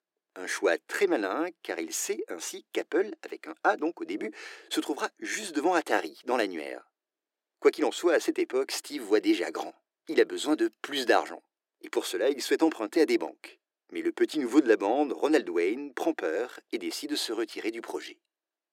Un choix très malin, car il sait ainsi qu'Apple, avec un A donc au début, se trouvera juste devant Atari, dans l'annuaire. Quoi qu'il en soit, à cette époque, Steve voit déjà grand. Il a besoin de plus d'argent. Et pour cela, il souhaite emprunter à des banques. Mais le petit nouveau de la bande, Ronald Wayne, prend peur et décide de se retirer du projet.